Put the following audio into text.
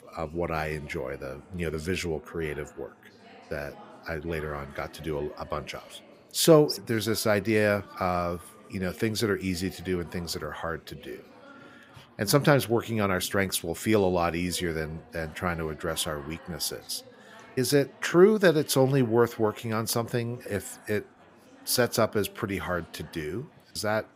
of what i enjoy the you know the visual creative work that i later on got to do a, a bunch of so there's this idea of you know things that are easy to do and things that are hard to do and sometimes working on our strengths will feel a lot easier than than trying to address our weaknesses is it true that it's only worth working on something if it sets up as pretty hard to do is that